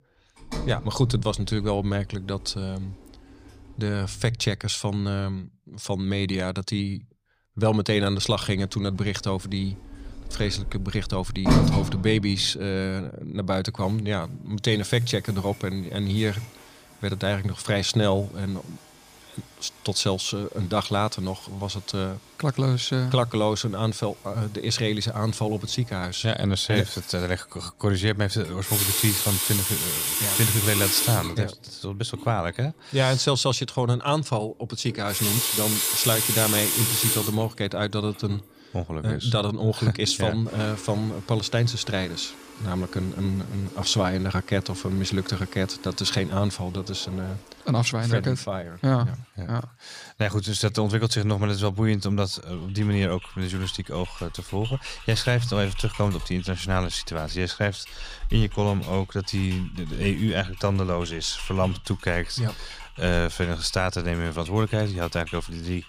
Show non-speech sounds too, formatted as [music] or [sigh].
ja, maar goed, het was natuurlijk wel opmerkelijk dat. Uh, de factcheckers van, uh, van media, dat die wel meteen aan de slag gingen toen dat bericht over die, het vreselijke bericht over die onthoofde baby's uh, naar buiten kwam. Ja, meteen een factchecker erop. En, en hier werd het eigenlijk nog vrij snel. En, en tot zelfs uh, een dag later nog, was het. Uh, Klakloos, uh... Klakkeloos een aanval, uh, de Israëlische aanval op het ziekenhuis. Ja, en er ja. heeft het recht uh, gecorrigeerd ge- heeft de oorspronkelijke tweet van 20 uur, uh, ja. 20 uur geleden, laten staan. Dat, ja. heeft, dat is best wel kwalijk. Hè? Ja, en zelfs als je het gewoon een aanval op het ziekenhuis noemt, dan sluit je daarmee impliciet al de mogelijkheid uit dat het een ongeluk is. Uh, dat het een ongeluk is [laughs] ja. van, uh, van Palestijnse strijders. Namelijk een, een, een afzwaaiende raket of een mislukte raket. Dat is geen aanval, dat is een, uh, een afzwaaiende raket. fire. Ja, ja. ja. ja. Nee, goed, dus dat ontwikkelt zich nog, maar dat is wel boeiend omdat op die manier ook met de journalistiek oog te volgen. Jij schrijft, al nou even terugkomend op die internationale situatie, jij schrijft in je column ook dat die, de EU eigenlijk tandenloos is, verlamd toekijkt. Ja. Uh, Verenigde Staten nemen hun verantwoordelijkheid. Je had het eigenlijk over die drie